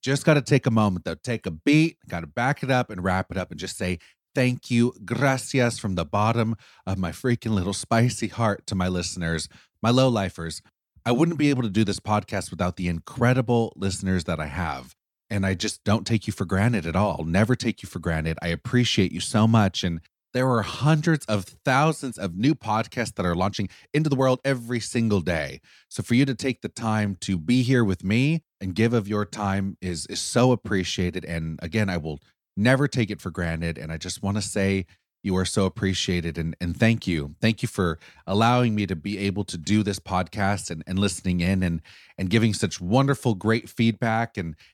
just gotta take a moment though take a beat gotta back it up and wrap it up and just say thank you gracias from the bottom of my freaking little spicy heart to my listeners my low lifers i wouldn't be able to do this podcast without the incredible listeners that i have and i just don't take you for granted at all I'll never take you for granted i appreciate you so much and there are hundreds of thousands of new podcasts that are launching into the world every single day. So for you to take the time to be here with me and give of your time is is so appreciated. And again, I will never take it for granted. And I just want to say you are so appreciated and, and thank you. Thank you for allowing me to be able to do this podcast and, and listening in and, and giving such wonderful, great feedback and,